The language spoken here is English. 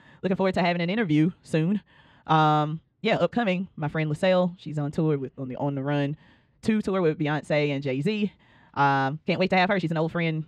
looking forward to having an interview soon um yeah upcoming my friend lasalle she's on tour with on the on the run two tour with beyonce and jay-z um can't wait to have her she's an old friend